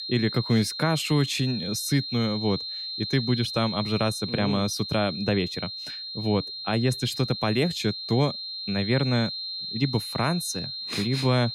или какую-нибудь кашу очень сытную, вот, и ты будешь там обжираться прямо mm-hmm. с утра до вечера. Вот. А если что-то полегче, то, наверное, либо Франция, либо